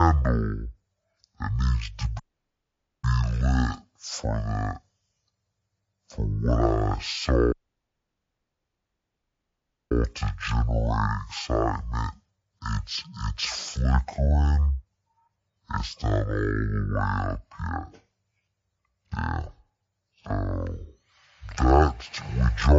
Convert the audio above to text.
that needs to be lit for the for what I saw to generate excitement it's it's flickering it's not all the way up yet yeah so that's what